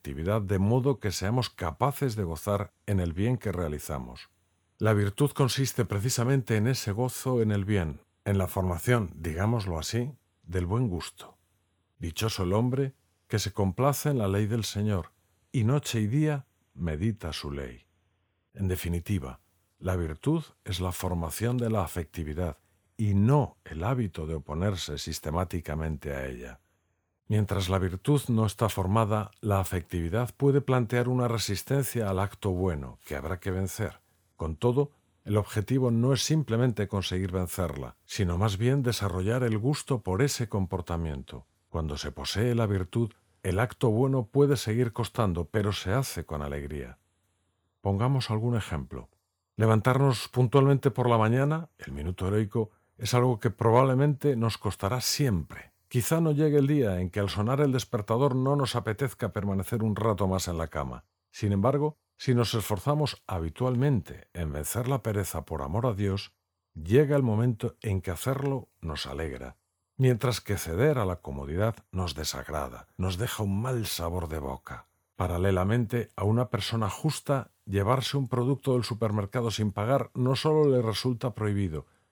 de modo que seamos capaces de gozar en el bien que realizamos. La virtud consiste precisamente en ese gozo en el bien, en la formación, digámoslo así, del buen gusto. Dichoso el hombre que se complace en la ley del Señor y noche y día medita su ley. En definitiva, la virtud es la formación de la afectividad y no el hábito de oponerse sistemáticamente a ella. Mientras la virtud no está formada, la afectividad puede plantear una resistencia al acto bueno que habrá que vencer. Con todo, el objetivo no es simplemente conseguir vencerla, sino más bien desarrollar el gusto por ese comportamiento. Cuando se posee la virtud, el acto bueno puede seguir costando, pero se hace con alegría. Pongamos algún ejemplo. Levantarnos puntualmente por la mañana, el minuto heroico, es algo que probablemente nos costará siempre. Quizá no llegue el día en que al sonar el despertador no nos apetezca permanecer un rato más en la cama. Sin embargo, si nos esforzamos habitualmente en vencer la pereza por amor a Dios, llega el momento en que hacerlo nos alegra, mientras que ceder a la comodidad nos desagrada, nos deja un mal sabor de boca. Paralelamente, a una persona justa, llevarse un producto del supermercado sin pagar no solo le resulta prohibido,